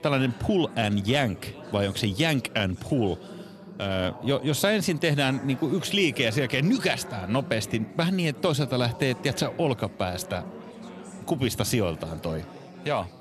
tällainen pull and yank, vai onko se yank and pull, jossa ensin tehdään yksi liike ja sen nykästään nopeasti. Vähän niin, että toisaalta lähtee että olkapäästä kupista sijoiltaan toi Joo.